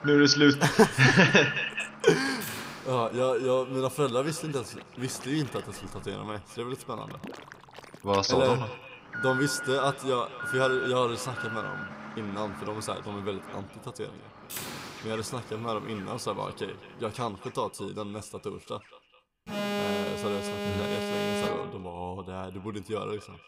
nu är det slut Ja, jag, jag, mina föräldrar visste inte visste ju inte att jag skulle tatuera mig, så det är lite spännande Vad så de De visste att jag, för jag hade, jag hade snackat med dem innan, för de är såhär, de är väldigt anti Men jag hade snackat med dem innan Så jag bara, okej, okay, jag kanske tar tiden nästa torsdag eh, Så hade jag snackat länge mm. Så, så här, de bara, det här, du borde inte göra det liksom